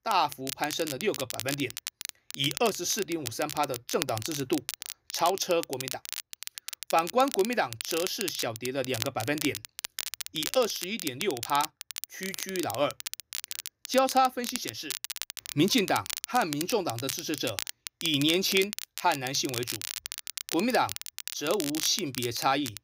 大幅攀升了六个百分点，以二十四点五三趴的政党支持度，超车国民党。反观国民党，则是小跌了两个百分点，以二十一点六趴屈居老二。交叉分析显示，民进党和民众党的支持者以年轻和男性为主，国民党则无性别差异